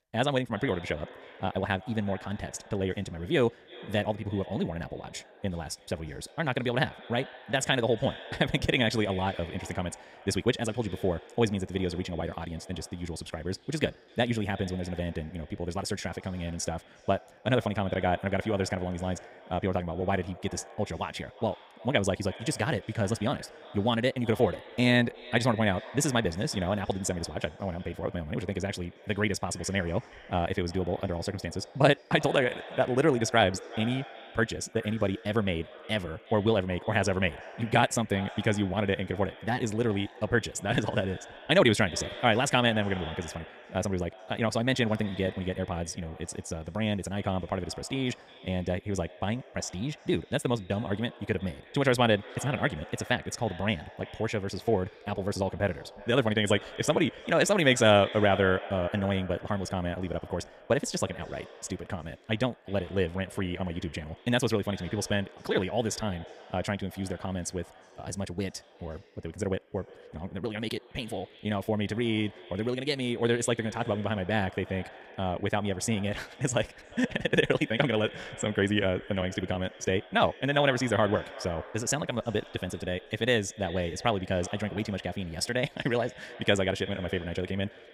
as I'm waiting for my pre-order to show up, uh, I will have even more context to layer into my review that all the people who have only worn an apple watch in the last several years are not going to be able to have, right? That's kind of the whole point. I've been getting actually a lot of interesting comments this week, which as I've told you before, always means that the videos are reaching a wider audience than just the usual subscribers, which is good. That usually happens when there's an event and, you know, people there's a lot of search traffic coming in and stuff. But another funny comment that I got and I've got a few others kind of along these lines. Uh, people were talking about, well, why did he get this Ultra watch here? Well, one guy was like, he's like, you just got it because, let's be honest, you wanted it and you could afford it. And I just wanted to point out, this is my business, you know, and Apple didn't send me this watch. I, I went out and paid for it with my own money, which I think is actually the greatest possible scenario uh, if it was doable under all circumstances. But I told her, that literally describes any purchase that anybody ever made ever or will ever make or has ever made you got something because you wanted it and could afford it that is literally a purchase that is all that is i know what he was trying to say all right last comment and then we're gonna move on because it's funny uh, somebody was like uh, you know so i mentioned one thing that you get when you get airpods you know it's it's uh, the brand it's an icon but part of it is prestige and uh, he was like, buying prestige, dude, that's the most dumb argument you could have made. To which I responded, it's not an argument. It's a fact. It's called a brand like Porsche versus Ford, Apple versus all competitors. The other funny thing is like if somebody, you know if somebody makes a, a rather uh, annoying but harmless comment, I'll leave it up, of course. But if it's just like an outright, stupid comment. I don't let it live, rant free, on my YouTube channel. And that's what's really funny to me. People spend, clearly, all this time uh, trying to infuse their comments with uh, as much wit or what they would consider wit, or, you know, they're really going to make it painful, you know, for me to read, or they're really going to get me, or they're, it's like they're going to talk about me behind my back, they think, uh, without me ever seeing it, it's like... Do they really think I'm going to let some crazy, uh, annoying, stupid comment stay? No. And then no one ever sees their hard work. So, does it sound like I'm a bit defensive today? If it is that way, it's probably because I drank way too much caffeine yesterday. I realized because I got a shipment of my favorite Nitro that came in